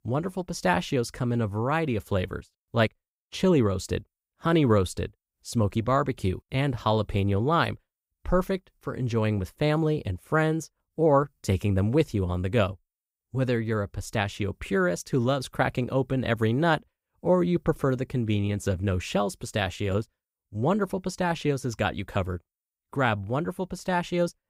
Wonderful pistachios come in a variety of flavors. Like chili roasted, honey roasted, smoky barbecue, and jalapeno lime, perfect for enjoying with family and friends or taking them with you on the go. Whether you're a pistachio purist who loves cracking open every nut or you prefer the convenience of no shells pistachios, Wonderful Pistachios has got you covered. Grab Wonderful Pistachios